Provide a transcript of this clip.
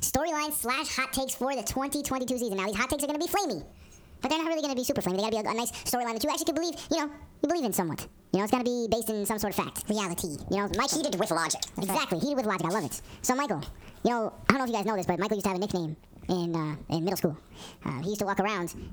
storylines slash hot takes for the 2022 season. Now, these hot takes are going to be flamey, but they're not really going to be super flamey. They got to be a, a nice storyline that you actually could believe, you know, you believe in somewhat. You know, it's going to be based in some sort of fact, reality. You know, Mike. Heated with logic. That's exactly. Right. Heated with logic. I love it. So, Michael, you know, I don't know if you guys know this, but Michael used to have a nickname. In uh, in middle school, uh, he used to walk around,